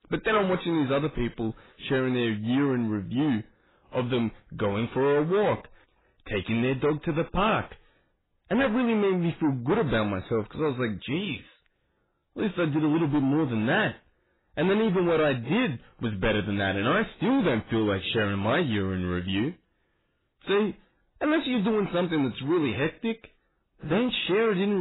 But then I'm watching these other people sharing their year in review of them going for a walk, taking their dog to the park, and that really made me feel good about myself because I was like, geez, at least I did a little bit more than that. And then even what I did was better than that, and I still don't feel like sharing my year in review. See, Unless you're doing something that's really hectic, don't share it in